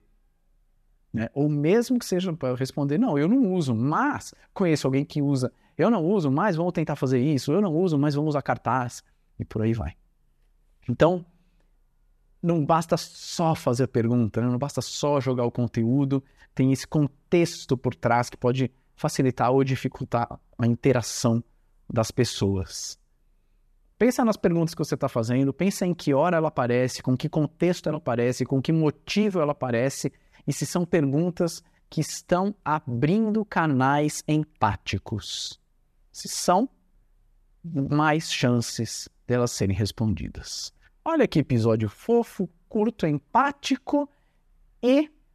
Né? Ou mesmo que seja para responder, não, eu não uso, mas conheço alguém que usa. Eu não uso, mas vamos tentar fazer isso. Eu não uso, mas vamos usar cartaz. E por aí vai. Então, não basta só fazer a pergunta, né? não basta só jogar o conteúdo. Tem esse contexto por trás que pode facilitar ou dificultar a interação das pessoas. Pensa nas perguntas que você está fazendo, pensa em que hora ela aparece, com que contexto ela aparece, com que motivo ela aparece. E se são perguntas que estão abrindo canais empáticos? Se são, mais chances delas de serem respondidas. Olha que episódio fofo, curto, empático e